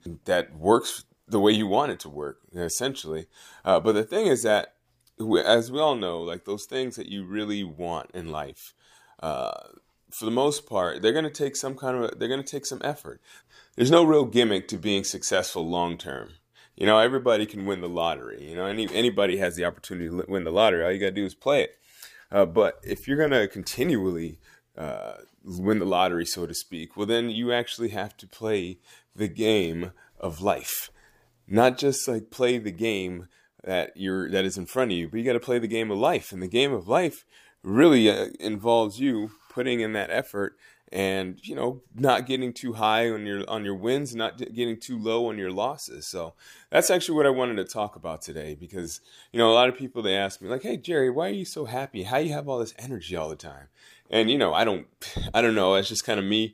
that works the way you want it to work essentially uh, but the thing is that as we all know like those things that you really want in life uh, for the most part they're going to take some kind of a, they're going to take some effort there's no real gimmick to being successful long term you know, everybody can win the lottery. You know, any anybody has the opportunity to win the lottery. All you gotta do is play it. Uh, but if you're gonna continually uh, win the lottery, so to speak, well, then you actually have to play the game of life. Not just like play the game that you're that is in front of you, but you gotta play the game of life. And the game of life really uh, involves you putting in that effort. And you know, not getting too high on your on your wins, not getting too low on your losses. So that's actually what I wanted to talk about today, because you know, a lot of people they ask me like, "Hey Jerry, why are you so happy? How do you have all this energy all the time?" And you know, I don't, I don't know. It's just kind of me.